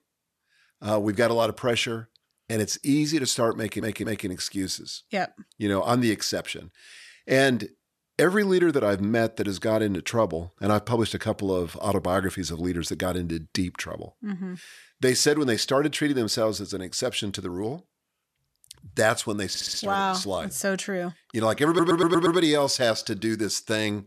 uh, we've got a lot of pressure and it's easy to start making excuses yep you know on the exception and Every leader that I've met that has got into trouble, and I've published a couple of autobiographies of leaders that got into deep trouble. Mm-hmm. They said when they started treating themselves as an exception to the rule, that's when they started to wow, slide. so true. You know, like everybody else has to do this thing,